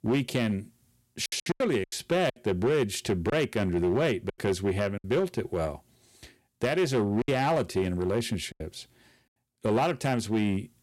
we can surely expect the bridge to break under the weight because we haven't built it well. That is a reality in relationships. A lot of times we,